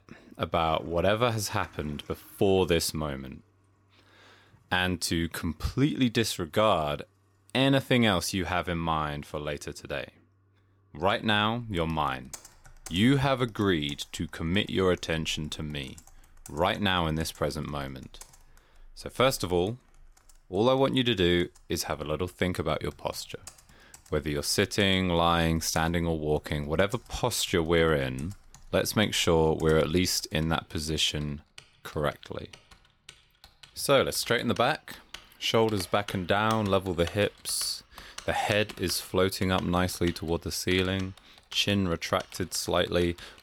about whatever has happened before this moment and to completely disregard anything else you have in mind for later today. Right now, you're mine. You have agreed to commit your attention to me right now in this present moment. So, first of all, all I want you to do is have a little think about your posture. Whether you're sitting, lying, standing, or walking, whatever posture we're in, let's make sure we're at least in that position correctly. So let's straighten the back, shoulders back and down, level the hips. The head is floating up nicely toward the ceiling, chin retracted slightly,